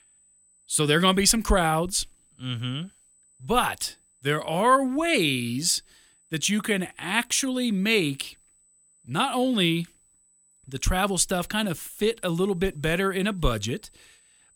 So there are going to be some crowds. Mm-hmm. But there are ways that you can actually make not only the travel stuff kind of fit a little bit better in a budget,